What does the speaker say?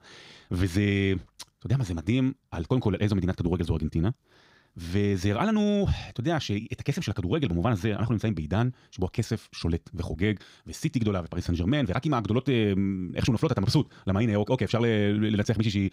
וזה, אתה יודע מה, זה מדהים, על קודם כל איזו מדינת כדורגל זו ארגנטינה. וזה הראה לנו, אתה יודע, שאת הכסף של הכדורגל, במובן הזה, אנחנו נמצאים בעידן שבו הכסף שולט וחוגג. וסיטי גדולה ופריס סן ג'רמן ורק אם הגדולות איכשהו נופלות אתה מבסוט. למה הנה אוקיי אפשר לנצח מישהי